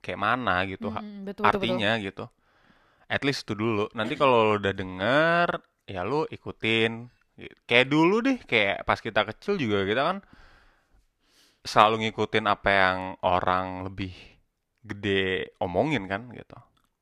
kayak mana gitu hmm, betul, artinya betul. gitu at least itu dulu nanti kalau lu udah denger, ya lu ikutin kayak dulu deh kayak pas kita kecil juga kita kan selalu ngikutin apa yang orang lebih gede omongin kan gitu